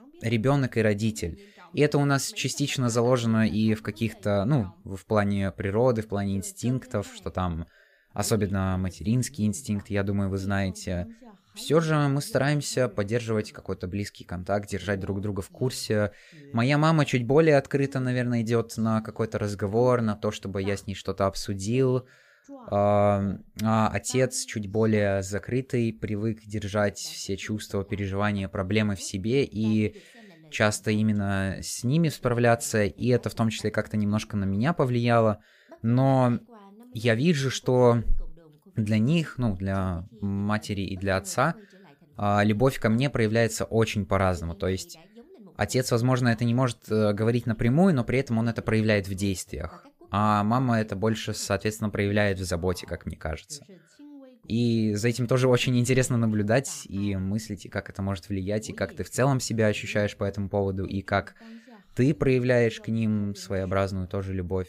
ребенок и родитель. И это у нас частично заложено и в каких-то, ну, в плане природы, в плане инстинктов, что там Особенно материнский инстинкт, я думаю, вы знаете. Все же мы стараемся поддерживать какой-то близкий контакт, держать друг друга в курсе. Моя мама чуть более открыто, наверное, идет на какой-то разговор, на то, чтобы я с ней что-то обсудил. А отец чуть более закрытый, привык держать все чувства, переживания, проблемы в себе и часто именно с ними справляться. И это в том числе как-то немножко на меня повлияло. Но я вижу, что для них, ну, для матери и для отца, любовь ко мне проявляется очень по-разному. То есть отец, возможно, это не может говорить напрямую, но при этом он это проявляет в действиях. А мама это больше, соответственно, проявляет в заботе, как мне кажется. И за этим тоже очень интересно наблюдать и мыслить, и как это может влиять, и как ты в целом себя ощущаешь по этому поводу, и как ты проявляешь к ним своеобразную тоже